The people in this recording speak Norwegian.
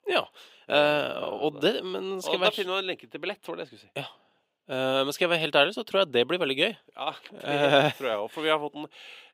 og, og der det, men skal og da være... finner man en lenke til billett, for det skal du si. Ja. Eh, men skal jeg være helt ærlig, så tror jeg det blir veldig gøy. Ja, det tror jeg også. For vi har fått en